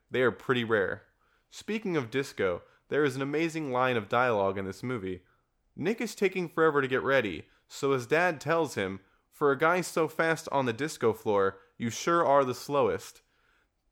they are pretty rare speaking of disco there is an amazing line of dialogue in this movie nick is taking forever to get ready so his dad tells him for a guy so fast on the disco floor, you sure are the slowest.